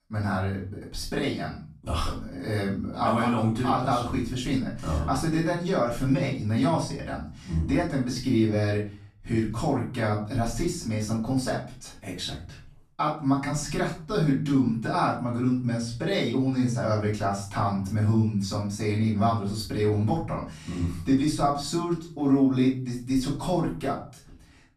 med den här sprayen, Ach, som, eh, all, all, all, alltså. all skit försvinner. Ja. Alltså det den gör för mig när jag ser den, mm. det är att den beskriver hur korkad rasism är som koncept. Exakt. Att man kan skratta hur dumt det är att man går runt med en spray och hon är en överklasstant med hund som säger en invandrare och så sprayar hon bort honom. Mm. Det blir så absurt och roligt, det, det är så korkat.